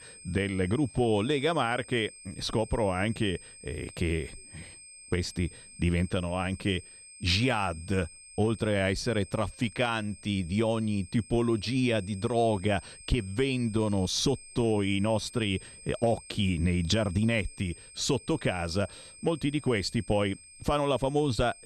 del gruppo Lega Marche scopro anche che questi diventano anche GIAD oltre a essere trafficanti di ogni tipologia di droga che vendono sotto i nostri eh, occhi nei giardinetti sotto casa, molti di questi poi fanno la famosa